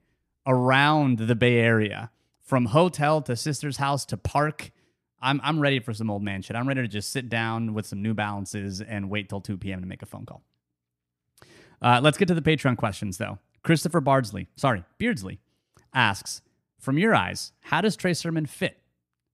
around the Bay Area from hotel to sister's house to park. I'm, I'm ready for some old man shit. I'm ready to just sit down with some new balances and wait till 2 p.m. to make a phone call. Uh, let's get to the Patreon questions, though. Christopher Bardsley, sorry, Beardsley asks, from your eyes, how does Trey Sermon fit?